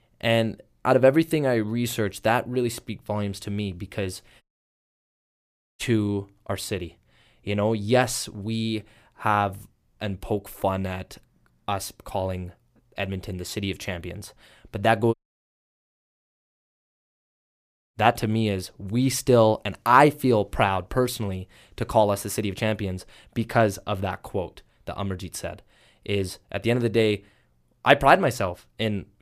And out of everything I researched, that really speaks volumes to me because to our city. You know, yes, we have and poke fun at us calling. Edmonton, the city of champions, but that goes That to me is we still, and I feel proud personally to call us the city of champions because of that quote that Amarjit said. Is at the end of the day, I pride myself in